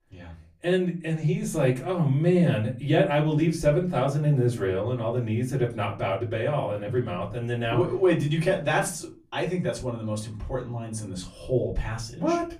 Yeah, and and he's like, "Oh man!" Yet I will leave seven thousand in Israel and all the knees that have not bowed to Baal in every mouth. And then now, wait, wait did you catch that's. I think that's one of the most important lines in this whole passage. What?